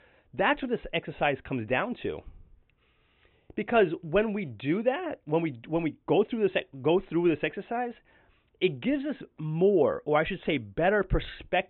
That's what this exercise comes down to. Because when we do that, when we, when we go through this, go through this exercise, it gives us more, or I should say, better